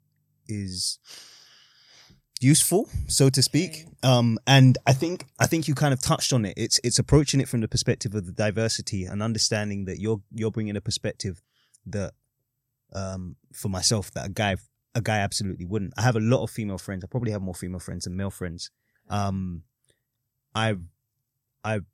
is useful so to speak um and i think i think you kind of touched on it it's it's approaching it from the perspective of the diversity and understanding that you're you're bringing a perspective that um for myself that a guy a guy absolutely wouldn't i have a lot of female friends i probably have more female friends than male friends um i've i've